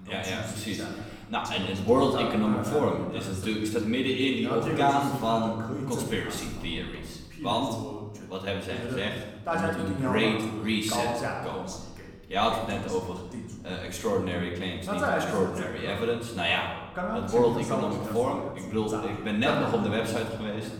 ja, ja, precies. Nou, en het World Economic Forum is natuurlijk, staat midden in die orkaan van conspiracy theories. Want wat hebben zij gezegd? Er moet een great reset komen. Je had het net over uh, extraordinary claims, niet extraordinary evidence. Nou ja, het World Economic Forum. Ik bedoel, ik ben net nog op de website geweest.